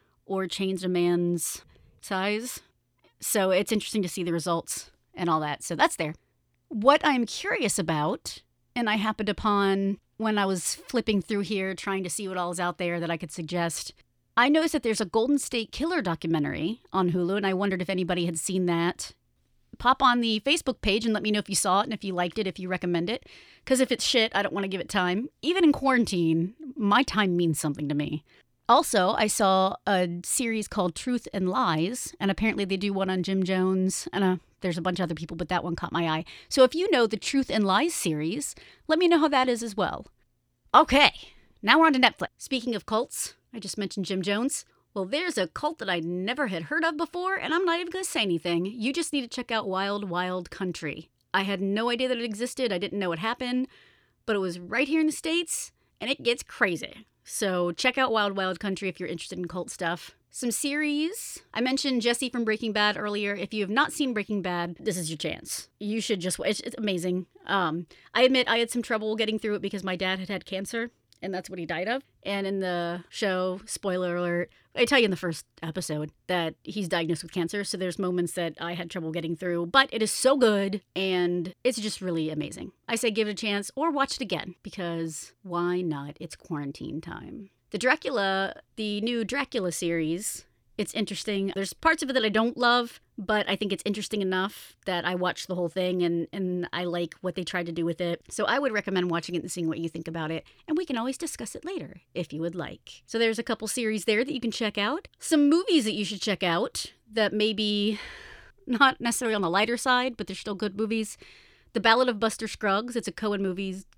or change a man's size. So it's interesting to see the results and all that. So that's there. What I'm curious about and I happened upon when I was flipping through here trying to see what all is out there that I could suggest. I noticed that there's a Golden State Killer documentary on Hulu, and I wondered if anybody had seen that. Pop on the Facebook page and let me know if you saw it and if you liked it, if you recommend it. Because if it's shit, I don't want to give it time. Even in quarantine, my time means something to me. Also, I saw a series called Truth and Lies, and apparently they do one on Jim Jones. And uh, there's a bunch of other people, but that one caught my eye. So if you know the Truth and Lies series, let me know how that is as well. Okay, now we're on to Netflix. Speaking of cults, I just mentioned Jim Jones. Well, there's a cult that I never had heard of before, and I'm not even going to say anything. You just need to check out Wild, Wild Country. I had no idea that it existed, I didn't know what happened, but it was right here in the States, and it gets crazy so check out wild wild country if you're interested in cult stuff some series i mentioned jesse from breaking bad earlier if you have not seen breaking bad this is your chance you should just watch it's amazing um, i admit i had some trouble getting through it because my dad had had cancer and that's what he died of. And in the show, spoiler alert, I tell you in the first episode that he's diagnosed with cancer. So there's moments that I had trouble getting through, but it is so good and it's just really amazing. I say give it a chance or watch it again because why not? It's quarantine time. The Dracula, the new Dracula series. It's interesting. There's parts of it that I don't love, but I think it's interesting enough that I watched the whole thing and, and I like what they tried to do with it. So I would recommend watching it and seeing what you think about it, and we can always discuss it later if you would like. So there's a couple series there that you can check out, some movies that you should check out that maybe not necessarily on the lighter side, but they're still good movies. The Ballad of Buster Scruggs, it's a Cohen movies,